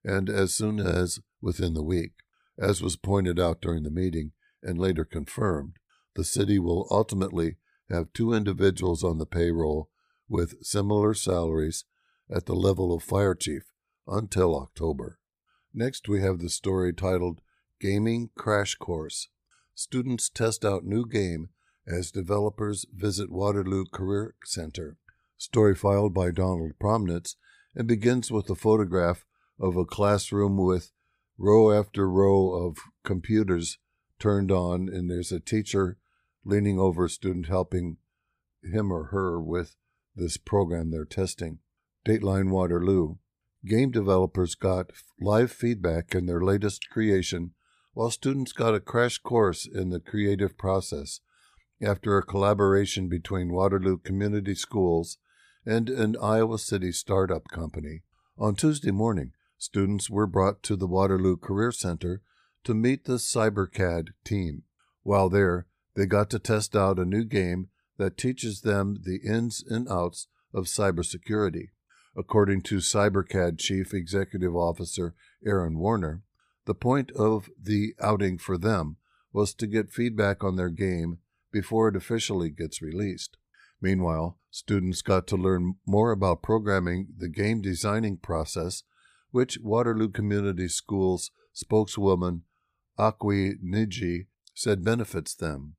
and as soon as within the week. As was pointed out during the meeting and later confirmed, the city will ultimately have two individuals on the payroll with similar salaries at the level of fire chief until October. Next, we have the story titled. Gaming Crash Course. Students test out new game as developers visit Waterloo Career Center. Story filed by Donald Promnitz and begins with a photograph of a classroom with row after row of computers turned on, and there's a teacher leaning over a student helping him or her with this program they're testing. Dateline Waterloo. Game developers got live feedback in their latest creation. While well, students got a crash course in the creative process after a collaboration between Waterloo Community Schools and an Iowa City startup company, on Tuesday morning, students were brought to the Waterloo Career Center to meet the CyberCAD team. While there, they got to test out a new game that teaches them the ins and outs of cybersecurity. According to CyberCAD Chief Executive Officer Aaron Warner, the point of the outing for them was to get feedback on their game before it officially gets released. Meanwhile, students got to learn more about programming, the game designing process, which Waterloo Community Schools spokeswoman Aqui Niji said benefits them.